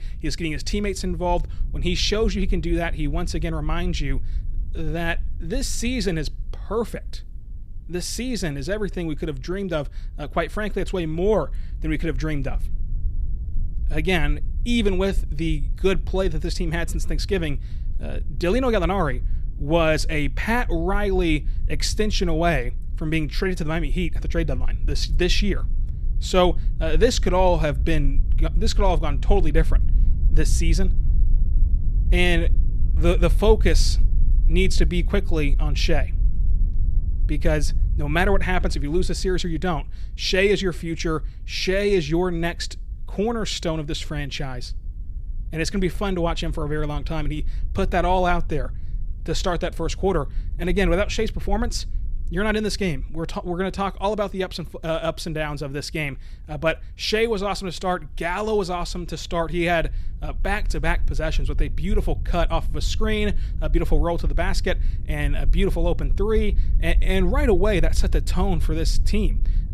He's getting his teammates involved. When he shows you he can do that, he once again reminds you that this season is perfect. This season is everything we could have dreamed of. Uh, quite frankly, it's way more than we could have dreamed of. Again, even with the good play that this team had since Thanksgiving, uh, Delino Gallinari was a Pat Riley extension away from being traded to the Miami Heat at the trade deadline this this year. So uh, this could all have been this could all have gone totally different this season. And the the focus needs to be quickly on Shea because no matter what happens, if you lose the series or you don't, Shea is your future. Shea is your next cornerstone of this franchise and it's going to be fun to watch him for a very long time and he put that all out there to start that first quarter and again without Shay's performance you're not in this game we're ta- we're going to talk all about the ups and f- uh, ups and downs of this game uh, but Shea was awesome to start Gallo was awesome to start he had uh, back-to-back possessions with a beautiful cut off of a screen a beautiful roll to the basket and a beautiful open three and, and right away that set the tone for this team